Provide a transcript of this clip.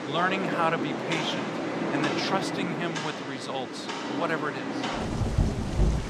learning how to be patient, and then trusting Him with the results of whatever it is